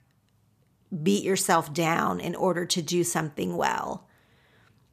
beat yourself down in order to do something well